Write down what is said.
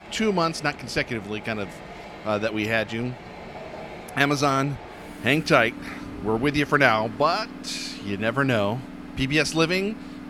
two months, not consecutively, kind of, uh, that we had you. Amazon, hang tight. We're with you for now, but you never know. PBS Living,